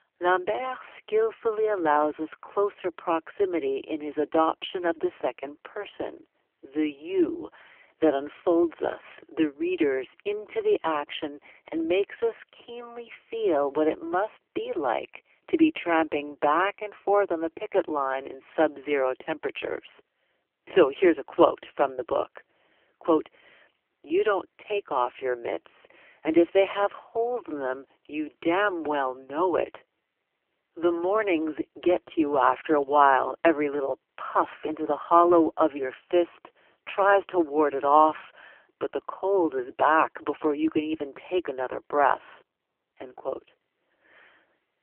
Lambert skillfully allows us closer proximity in his adoption of the second person, the you. That unfolds us, the readers, into the action and makes us keenly feel what it must be like to be tramping back and forth on the picket line in sub zero temperatures. So here's a quote from the book quote, You don't take off your mitts, and if they have holes in them, you damn well know it. The mornings get to you after a while, every little puff into the hollow of your fist. Tries to ward it off, but the cold is back before you can even take another breath. End quote.